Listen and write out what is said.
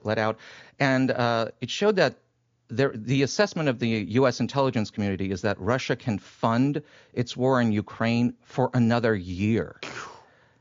let out. And uh, it showed that there, the assessment of the U.S. intelligence community is that Russia can fund its war in Ukraine for another year.